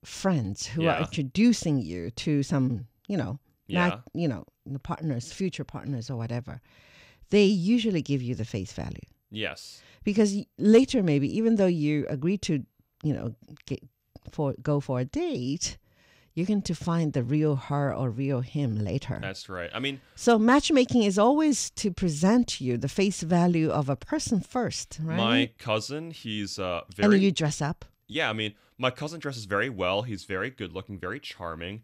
friends who yeah. are introducing you to some you know like yeah. you know the partners future partners or whatever they usually give you the face value yes because later maybe even though you agree to you know, get for go for a date, you're going to find the real her or real him later. That's right. I mean, so matchmaking is always to present to you the face value of a person first, right? My I mean, cousin, he's uh, very, and do you dress up. Yeah, I mean, my cousin dresses very well. He's very good looking, very charming.